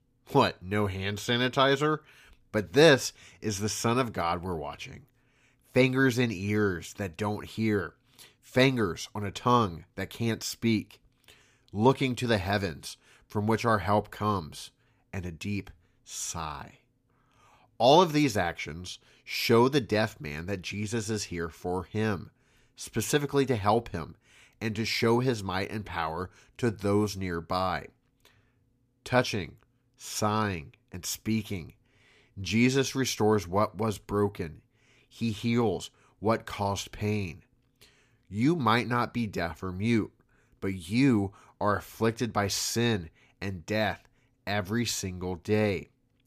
What, no hand sanitizer? But this is the Son of God we're watching fingers and ears that don't hear fingers on a tongue that can't speak looking to the heavens from which our help comes and a deep sigh all of these actions show the deaf man that Jesus is here for him specifically to help him and to show his might and power to those nearby touching sighing and speaking Jesus restores what was broken he heals what caused pain. You might not be deaf or mute, but you are afflicted by sin and death every single day.